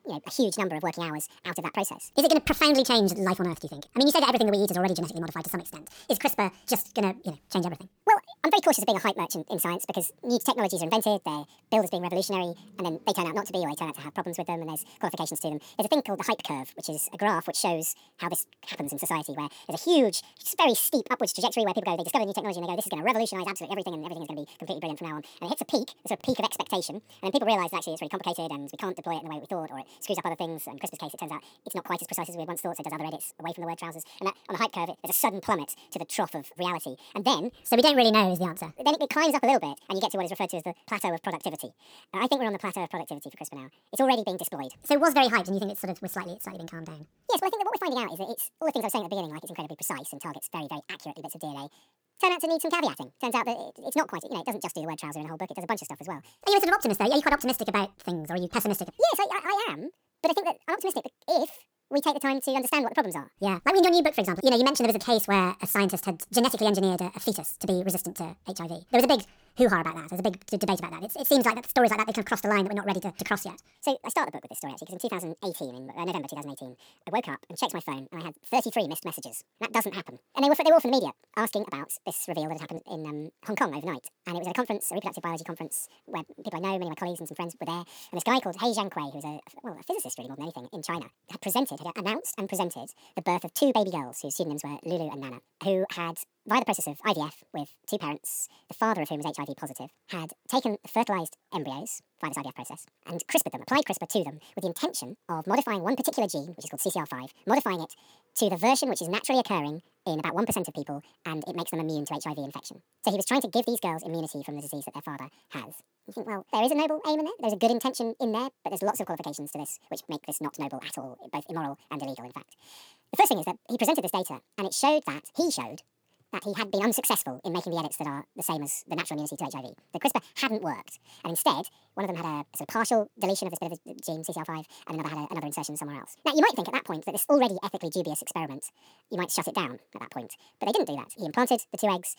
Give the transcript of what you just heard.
you know, a huge number of working hours out of that process. is it going to profoundly change life on earth, do you think? i mean, you say that everything that we eat is already genetically modified to some extent. is crispr just going to, you know, change everything? Well, I'm very cautious of being a hype merchant in science because new technologies are invented, they're billed as being revolutionary, and then they turn out not to be, or they turn out to have problems with them, and there's qualifications to them. There's a thing called the hype curve, which is a graph which shows how this. Happens in society where there's a huge, very steep upwards trajectory where people go, they discover the new technology, and they go, this is going to revolutionise absolutely everything, and everything is going to be completely brilliant from now on. And it hits a peak, the sort of peak of expectation, and then people realise that actually it's really complicated, and we can't deploy it in the way that we thought, or it screws up other things. And CRISPR's case, it turns out. It's not quite as precise as we had once thought. So it does other edits away from the word trousers, and that on the hype curve, it, there's a sudden plummet to the trough of reality, and then. So we don't really know is the answer. Then it, it climbs up a little bit, and you get to what is referred to as the plateau of productivity. And I think we're on the plateau of productivity for CRISPR now. It's already being deployed. So it was very hyped, and you think it's sort of was slightly it's slightly been calmed down. Yes, well, I think that what we're finding out is that it's all the things i was saying at the beginning like it's incredibly precise and targets very very accurately bits of dna turn out to need some caveating turns out that it, it's not quite you know it doesn't just do the word trouser in a whole book it does a bunch of stuff as well are you a sort of optimist though are you quite optimistic about things or are you pessimistic yes i i, I am but i think that i'm optimistic but if we take the time to understand what the problems are. Yeah, like in your new book, for example, you know, you mentioned there was a case where a scientist had genetically engineered a, a fetus to be resistant to HIV. There was a big hoo-ha about that. There was a big t- debate about that. It's, it seems like that the stories like that—they've kind of crossed a line that we're not ready to to cross yet. So, I start the book with this story actually because in 2018, in uh, November 2018. I woke up and checked my phone, and I had 33 missed messages. And that doesn't happen. And they were, fr- they were all from the media asking about this reveal that had happened in um, Hong Kong overnight. And it was at a conference, a reproductive biology conference where people I know, many of my colleagues and some friends, were there, and this guy called Hei Zhang Kui, who is a, well a physicist, really more than anything, in China. Had presented, had announced and presented the birth of two baby girls whose pseudonyms were Lulu and Nana, who had, via the process of IVF with two parents, the father of whom was HIV positive, had taken the fertilized embryos via this IVF process and CRISPRed them, applied CRISPR to them with the intention of modifying one particular gene, which is called CCR5, modifying it. To the version which is naturally occurring in about 1% of people and it makes them immune to HIV infection. So he was trying to give these girls immunity from the disease that their father has. You think, well, there is a noble aim in there, there's a good intention in there, but there's lots of qualifications to this which make this not noble at all, both immoral and illegal, in fact. The first thing is that he presented this data. And it showed that, he showed that he had been unsuccessful in making the edits that are the same as the natural immunity to HIV. The CRISPR hadn't worked. And instead, one of them had a sort of partial deletion of this bit of the gene, CCR5, and another had a, another insertion somewhere else. Now, you might think at that point that this already ethically dubious experiment, you might shut it down at that point. But they didn't do that. He implanted the two eggs,